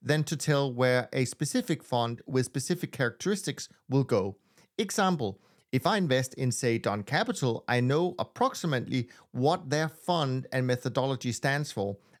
than to tell where a specific fund with specific characteristics will go example if I invest in, say, Don Capital, I know approximately what their fund and methodology stands for.